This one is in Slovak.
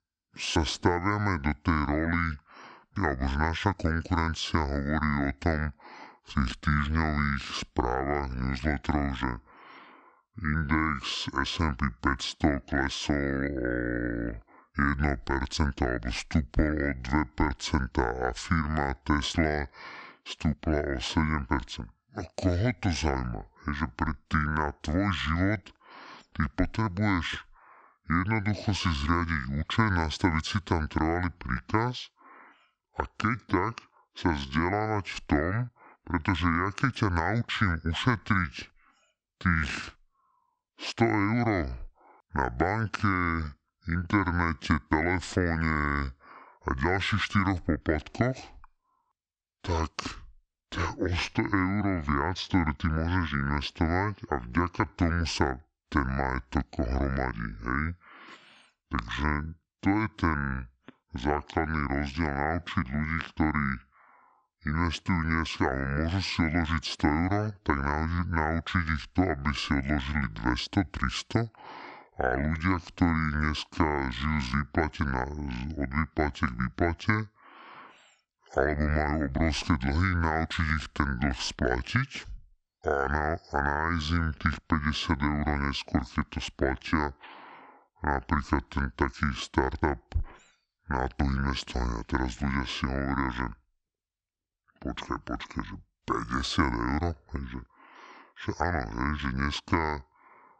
sa staviame do tej roli, alebo že naša konkurencia hovorí o tom v tých týždňových správach, newsletteroch, že index S&P 500 klesol o 1% alebo stúpol o 2% a firma Tesla stúpla o 7%. No koho to zaujíma? Je, že pre ty na tvoj život ty potrebuješ jednoducho si zriadiť účet, nastaviť si tam trvalý príkaz a keď tak sa vzdelávať v tom, pretože ja keď ťa naučím ušetriť tých 100 eur na banke, internete, telefóne a ďalších 4 poplatkoch, tak to je o 100 eur viac, ktoré ty môžeš investovať a vďaka tomu sa ten majetok hromadí. Hej? Takže to je ten základný rozdiel. Naučiť ľudí, ktorí investujú dnes, alebo môžu si odložiť 100 eur, tak naučiť ich to, aby si odložili 200-300 a ľudia, ktorí dneska žijú z vyplate na, od výplate k výplate, alebo majú obrovské dlhy, naučiť ich ten dlh splatiť a, na, a nájsť im tých 50 eur neskôr, keď to splatia napríklad ten taký startup na to investovanie. teraz ľudia si hovoria, že počkaj, počkaj, že 50 eur, že, že áno, že, že dneska